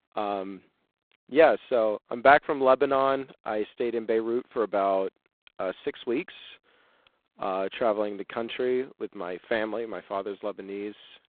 Um, yeah, so I'm back from Lebanon. I stayed in Beirut for about uh, six weeks. Uh, traveling the country with my family. My father's Lebanese.